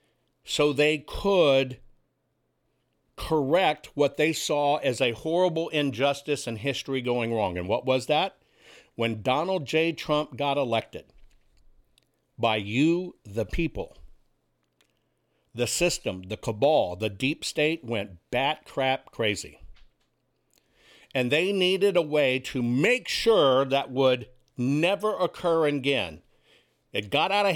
so they could correct what they saw as a horrible injustice in history going wrong, and what was that? When Donald J. Trump got elected by you, the people, the system, the cabal, the deep state went bat crap crazy. And they needed a way to make sure that would never occur again. It got out of